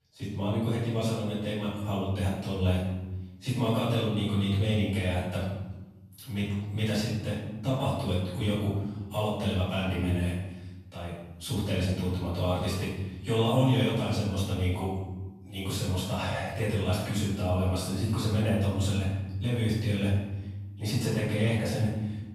sitten mä oon niinku heti vaan sanonut, että ei mä halua tehdä tolleen. Sitten mä oon katsellut niinku niitä meininkejä, että Mit, mitä sitten tapahtuu, että kun joku aloitteleva bändi menee tai suhteellisen tuntematon artisti, jolla on jo jotain semmoista, niin kuin, niin kuin semmoista tietynlaista kysyntää olemassa, niin sitten kun se menee tuommoiselle levyyhtiölle, niin sitten se tekee ehkä sen